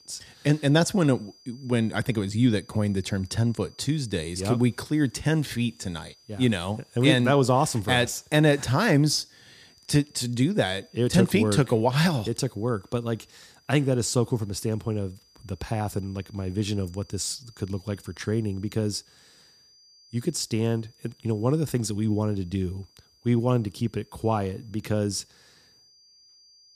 And and that's when, it, when I think it was you that coined the term 10 foot Tuesdays, Could yep. we clear 10 feet tonight? Yeah. You know, and, we, and that was awesome for at, us. And at times to, to do that, it 10 took feet work. took a while. It took work. But like, I think that is so cool from a standpoint of the path and like my vision of what this could look like for training, because you could stand, you know, one of the things that we wanted to do, we wanted to keep it quiet because